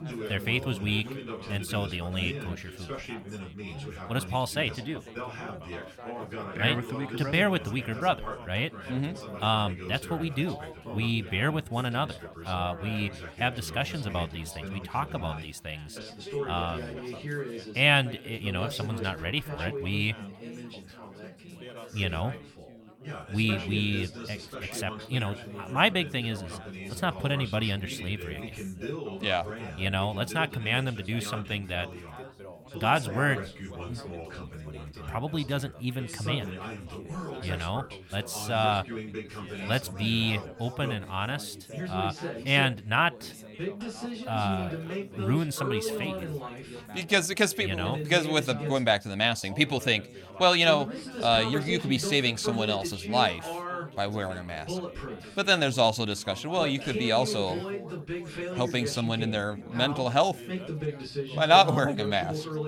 their faith was weak, and so they only ate kosher food. What does Paul say to do? Bear right? with the weaker. To brother. bear with the weaker brother, right? Mm-hmm. Um, that's what we do. We bear with one another. Uh, we have discussions about these things. We talk about these things. Um, and you know if someone's not ready for it we you know we we ex- accept you know my big thing is is let's not put anybody under slavery again yeah you know let's not command them to do something that god's word probably doesn't even command you know let's uh let's be open and honest uh and not uh ruin somebody's faith because because people you know? because with the, going back to the masking, people think, well, you know, uh, you're, you could be saving someone else's life by wearing a mask. But then there's also discussion. Well, you could be also helping someone in their mental health by not wearing a mask.